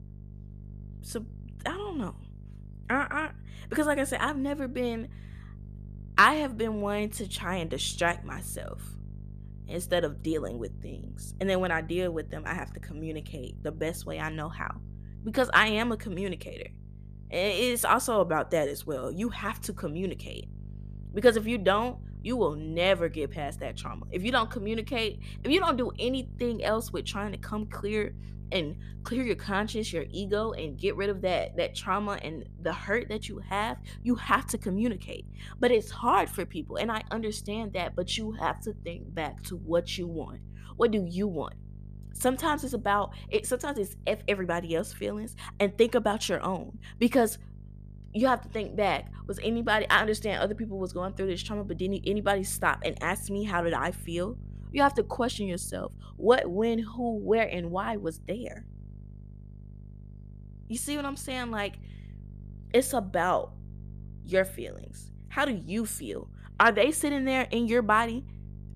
so sub- i don't know uh-uh. because like i said i've never been i have been wanting to try and distract myself instead of dealing with things and then when i deal with them i have to communicate the best way i know how because i am a communicator and it's also about that as well you have to communicate because if you don't you will never get past that trauma if you don't communicate if you don't do anything else with trying to come clear and clear your conscience, your ego, and get rid of that that trauma and the hurt that you have. You have to communicate, but it's hard for people, and I understand that. But you have to think back to what you want. What do you want? Sometimes it's about it. Sometimes it's if everybody else feelings, and think about your own because you have to think back. Was anybody? I understand other people was going through this trauma, but didn't any, anybody stop and ask me how did I feel? You have to question yourself. What, when, who, where, and why was there? You see what I'm saying? Like, it's about your feelings. How do you feel? Are they sitting there in your body